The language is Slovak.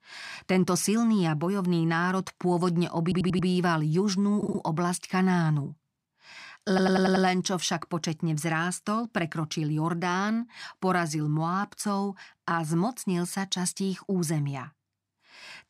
Tento silný a bojovný národ pôvodne obýval južnú oblasť Kanánu. Lenčo však početne vzrástol, prekročil Jordán, porazil Moápcov a zmocnil sa časti ich územia.